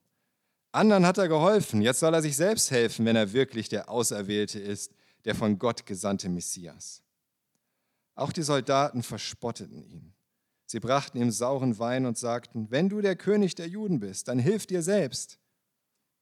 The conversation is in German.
Andern hat er geholfen, jetzt soll er sich selbst helfen, wenn er wirklich der Auserwählte ist, der von Gott gesandte Messias. Auch die Soldaten verspotteten ihn. Sie brachten ihm sauren Wein und sagten, wenn du der König der Juden bist, dann hilf dir selbst.